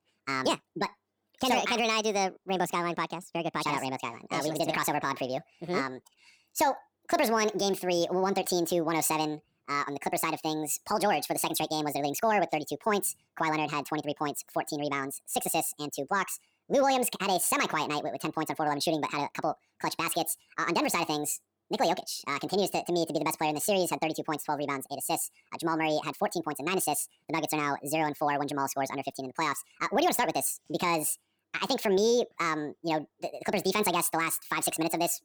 Um, yeah. But Kendra, so, uh, Kendra and I do the Rainbow Skyline podcast. Very good podcast. Shout out Rainbow Skyline. Ish, uh, we, we did the it. crossover pod preview. Mm-hmm. Um, so, Clippers won game three, 113 to 107. Uh, on the clipper side of things, Paul George for the second straight game was their leading scorer with 32 points. Kawhi Leonard had 23 points, 14 rebounds, six assists, and two blocks. Lou Williams had a semi-quiet night with, with 10 points on 4 of 11 shooting, but had a couple clutch baskets. Uh, on Denver side of things, Nikola Jokic uh, continues to, to me to be the best player in this series. Had 32 points, 12 rebounds, eight assists. Uh, Jamal Murray had 14 points and nine assists. The Nuggets are now zero and four when Jamal scores under 15 in the playoffs. Uh, Where do you want to start with this? Because I think for me, um, you know, the the Clippers defense, I guess the last five, six minutes of this